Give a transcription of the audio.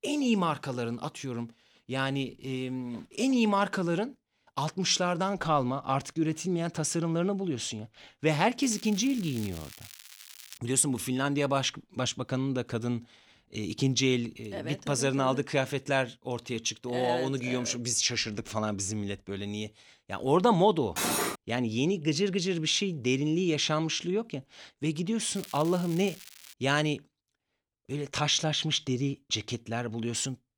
en iyi markaların atıyorum. Yani em, en iyi markaların altmışlardan kalma artık üretilmeyen tasarımlarını buluyorsun ya. Ve herkes ikinci el giyiniyor orada. Biliyorsun bu Finlandiya baş, Başbakanı'nın da kadın... E ikinci el, e, evet, bit pazarını evet, aldı. Evet. Kıyafetler ortaya çıktı. O evet, onu giyiyormuş. Evet. Biz şaşırdık falan. Bizim millet böyle niye? Yani orada modu, Yani yeni gıcır gıcır bir şey, derinliği yaşanmışlığı yok ya. Ve gidiyorsun Allah'ım ne? Yani böyle taşlaşmış deri ceketler buluyorsun,